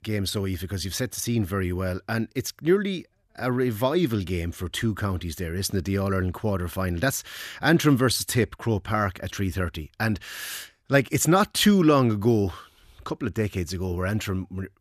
game, so, Aoife, because you've set the scene very well. And it's nearly a revival game for two counties there, isn't it? The all quarter final? That's Antrim versus Tip, Crow Park at 3:30. And, like, it's not too long ago, a couple of decades ago, where Antrim re-